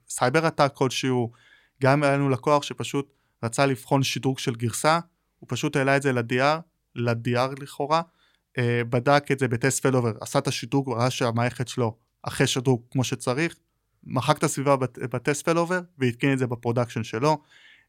סייבר אטאק כלשהו גם עלינו לקוח שפשוט. רצה לבחון שדרוג של גרסה, הוא פשוט העלה את זה לDR, לDR לכאורה, בדק את זה ב פלובר, עשה את השידוג, ראה שהמערכת שלו אחרי שדרוג כמו שצריך, מחק את הסביבה ב פלובר, והתקין את זה בפרודקשן שלו,